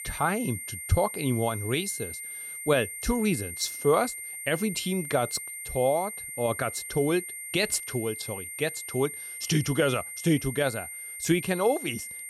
time to talk anymore in races well two reasons first every team gets taught or gets told gets told sorry gets told stay together stay together so you can always